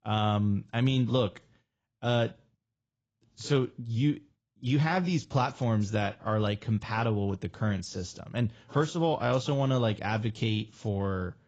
Um, I mean, look, uh, so you you have these platforms that are like compatible with the current system. And first of all, I also want to like advocate for